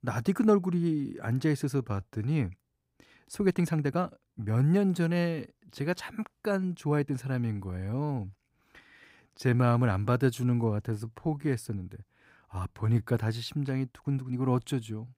나디근 얼굴이 앉아있어서 봤더니 소개팅 상대가 몇년 전에 제가 잠깐 좋아했던 사람인 거예요. 제 마음을 안 받아주는 것 같아서 포기했었는데, 아, 보니까 다시 심장이 두근두근 이걸 어쩌죠.